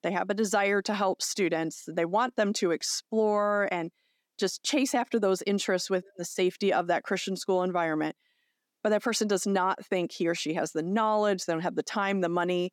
They have a desire to help students. They want them to explore and just chase after those interests with the safety of that Christian school environment. But that person does not think he or she has the knowledge, they don't have the time, the money.